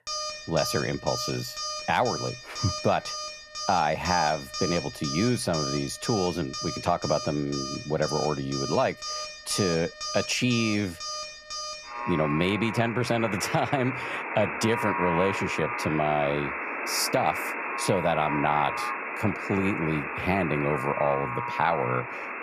lesser impulses hourly but i have been able to use some of these tools and we can talk about them in whatever order you would like to achieve you know maybe 10% of the time a different relationship to my stuff so that i'm not completely handing over all of the power